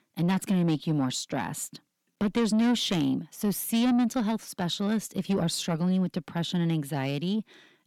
and that's going to make you more stressed. But there's no shame. So, see a mental health specialist if you are struggling with depression and anxiety.